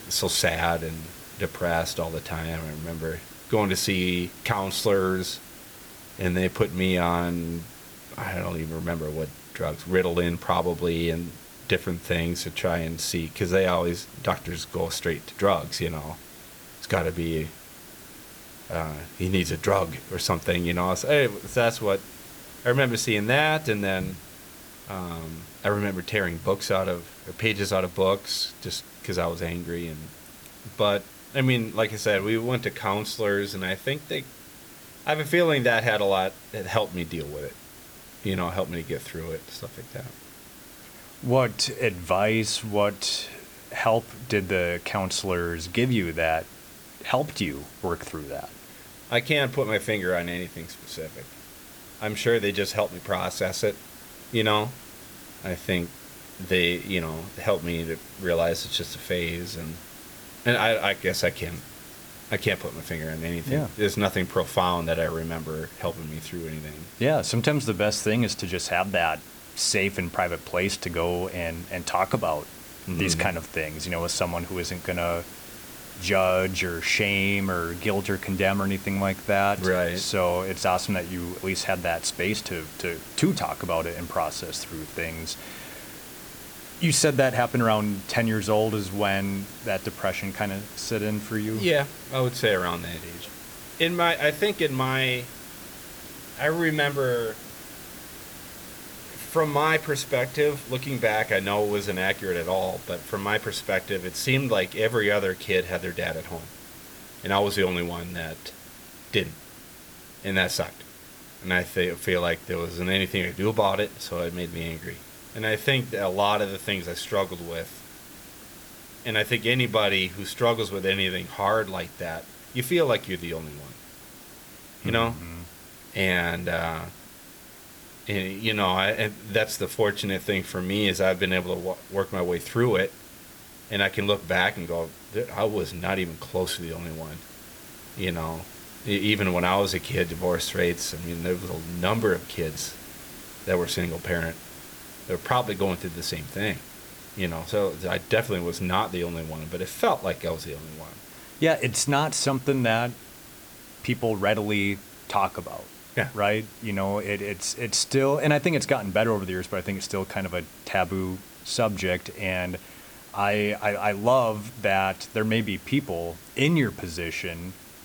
so sad and depressed all the time i remember going to see counselors and they put me on i don't even remember what drugs ritalin probably and different things to try and see because they always doctors go straight to drugs you know it's got to be uh he needs a drug or something you know so, hey, so that's what i remember seeing that and then um, I remember tearing books out of or pages out of books just because I was angry. And, but I mean, like I said, we went to counselors, and I think they, I have a feeling that had a lot that helped me deal with it, you know, helped me to get through it, stuff like that. What advice, what help did the counselors give you that helped you work through that? I can't put my finger on anything specific. I'm sure they just helped me process it. You know, I think they, you know, helped me to realize it's just a phase, and and I, I guess I can't, I can't put my finger on anything. Yeah. There's nothing profound that I remember helping me through anything. Yeah, sometimes the best thing is to just have that safe and private place to go and and talk about mm-hmm. these kind of things. You know, with someone who isn't gonna. Judge or shame or guilt or condemn or anything like that. Right. So it's awesome that you at least had that space to to to talk about it and process through things. You said that happened around ten years old is when that depression kind of set in for you. Yeah, I would say around that age. In my, I think in my, I remember. From my perspective, looking back, I know it wasn't accurate at all, but from my perspective, it seemed like every other kid had their dad at home. And I was the only one that didn't. And that sucked. And I feel like there wasn't anything I could do about it. So it made me angry. And I think that a lot of the things I struggled with, and I think anybody who struggles with anything hard like that, you feel like you're the only one, you know? Mm-hmm. And, uh, and you know i and that's the fortunate thing for me is i've been able to w- work my way through it and i can look back and go i was not even close to the only one you know even when i was a kid divorce rates i mean there was a number of kids that were single parent they're probably going through the same thing you know so i definitely was not the only one but it felt like i was the only one yeah it's not something that people readily talk about yeah. Right. You know, it, it's it's still, and I think it's gotten better over the years, but I think it's still kind of a taboo subject. And I, I, I love that there may be people in your position,